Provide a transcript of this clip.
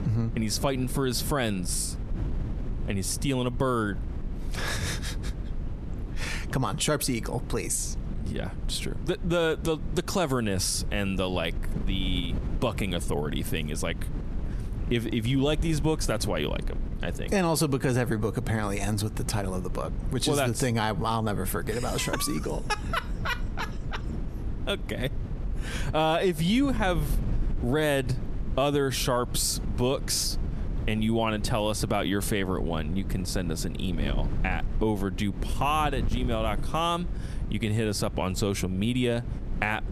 mm-hmm. and he's fighting for his friends and he's stealing a bird. Come on, Sharp's Eagle, please. Yeah, it's true. The, the the the cleverness and the like the bucking authority thing is like if if you like these books, that's why you like them. I think. And also because every book apparently ends with the title of the book, which well, is the thing I, I'll never forget about Sharp's Eagle. Okay. Uh, if you have read other Sharp's books and you want to tell us about your favorite one, you can send us an email at overduepod at gmail.com. You can hit us up on social media at